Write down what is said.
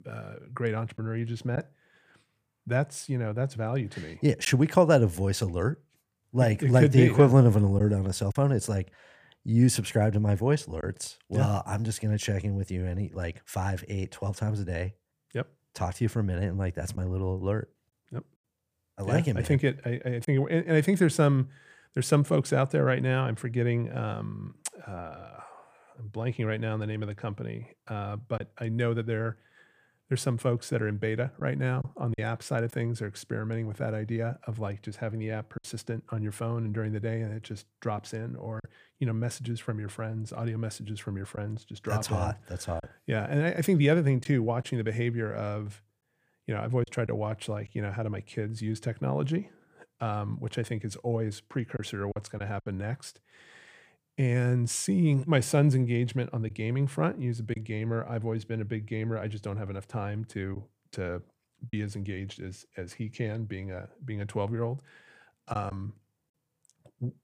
great entrepreneur you just met that's you know that's value to me yeah should we call that a voice alert like like the be. equivalent yeah. of an alert on a cell phone it's like you subscribe to my voice alerts. Well, yeah. I'm just going to check in with you any like five, eight, twelve times a day. Yep. Talk to you for a minute. And like, that's my little alert. Yep. I like yeah, it. I minute. think it, I, I think, and I think there's some, there's some folks out there right now. I'm forgetting, um, uh, I'm blanking right now on the name of the company, uh, but I know that they're, there's some folks that are in beta right now on the app side of things are experimenting with that idea of like just having the app persistent on your phone and during the day and it just drops in or, you know, messages from your friends, audio messages from your friends just drop That's in. That's hot. That's hot. Yeah. And I think the other thing too, watching the behavior of, you know, I've always tried to watch like, you know, how do my kids use technology, um, which I think is always precursor to what's going to happen next. And seeing my son's engagement on the gaming front, he's a big gamer. I've always been a big gamer. I just don't have enough time to, to be as engaged as as he can. Being a being a twelve year old, um,